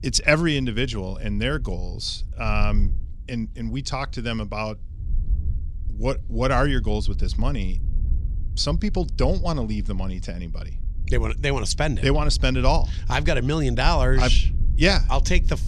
it's every individual and their goals. Um and and we talk to them about what what are your goals with this money? Some people don't want to leave the money to anybody. They want they want to spend it. They want to spend it all. I've got a million dollars. I yeah, I'll take the